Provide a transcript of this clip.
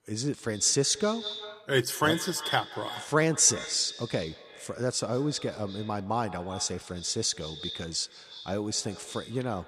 is it Francisco? It's Francis uh, Capra. Francis. Okay, For, that's I always get um, in my mind. I want to say Francisco because. I always think, you know,